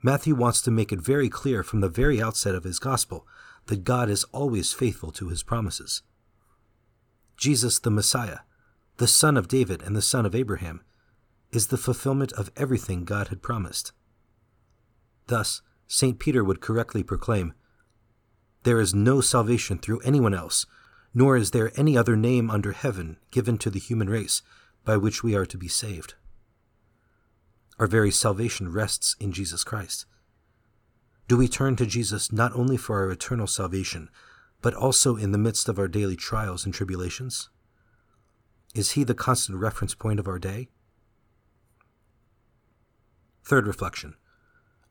Matthew wants to make it very clear from the very outset of his Gospel that God is always faithful to his promises. Jesus, the Messiah, the son of David and the son of Abraham, Is the fulfillment of everything God had promised. Thus, St. Peter would correctly proclaim There is no salvation through anyone else, nor is there any other name under heaven given to the human race by which we are to be saved. Our very salvation rests in Jesus Christ. Do we turn to Jesus not only for our eternal salvation, but also in the midst of our daily trials and tribulations? Is he the constant reference point of our day? third reflection